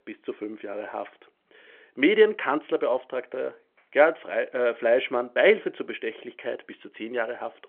bis zu 5 Jahre Haft. Medienkanzlerbeauftragter Gerhard Fre- äh, Fleischmann, Beihilfe zur Bestechlichkeit bis zu zehn Jahre Haft,